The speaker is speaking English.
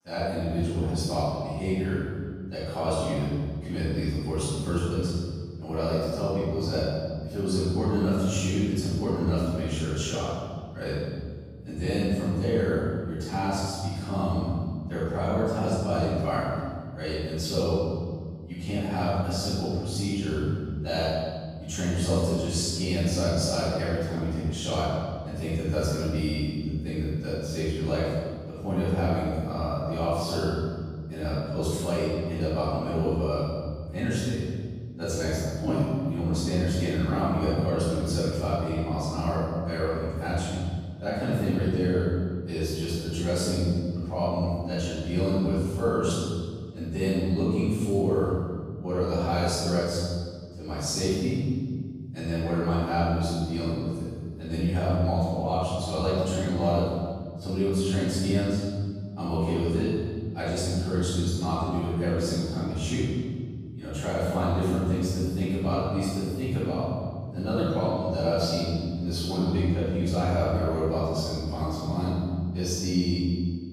that individual has stopped the behavior that caused you to commit lethal force in the first place and what I like to tell people is that if it was important enough to shoot it's important enough to make sure it's shot right and then from there your tasks become they're prioritized by the environment right and so you can't have a simple procedure that you train yourself to just scan side to side every time you take a shot and think that that's going to be the thing that, that saves your life the point of having uh, the officer in a post-fight end up out in the middle of a interstate that's an excellent point you don't want to stand there scanning around you got cars doing 75 80 miles an hour barreling at you that kind of thing right there is just addressing the problem that you're dealing with first and then looking for what are the highest threats to my safety and then what are my avenues of dealing with it and then you have multiple options so i like to train a lot of somebody wants to train scans i'm okay with it i just encourage students not to do it every single time they shoot you know try to find different things to think about at least to think about another problem that i've seen and this is one of the big pet peeves i have and i wrote about this in violence of mind is the